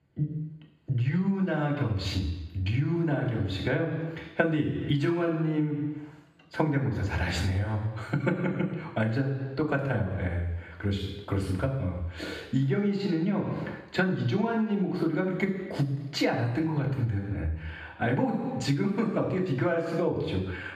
류나겸씨, 아, 류나겸씨가요. 현디, 이종환님, 성대모사 잘하시네요. 완전 똑같아요. 예. 그러 그렇습니까? 어. 이경희 씨는요. 전 이종환 님 목소리가 그렇게 굵지 않았던 것 같은데요. 네. 아니 뭐 지금은 어떻게 비교할 수가 없죠.